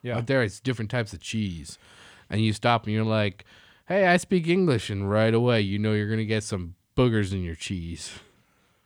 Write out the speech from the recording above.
Yeah, out there it's different types of cheese. And you stop and you're like, "Hey, I speak English," and right away you know you're gonna get some boogers in your cheese.